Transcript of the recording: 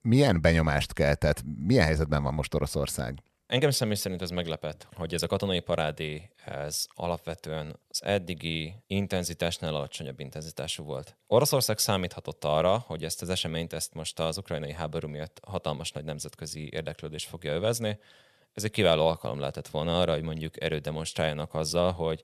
milyen benyomást keltett? Milyen helyzetben van most Oroszország? Engem személy szerint ez meglepett, hogy ez a katonai parádé, ez alapvetően az eddigi intenzitásnál alacsonyabb intenzitású volt. Oroszország számíthatott arra, hogy ezt az eseményt, ezt most az ukrajnai háború miatt hatalmas nagy nemzetközi érdeklődés fogja övezni. Ez egy kiváló alkalom lehetett volna arra, hogy mondjuk erődemonstráljanak azzal, hogy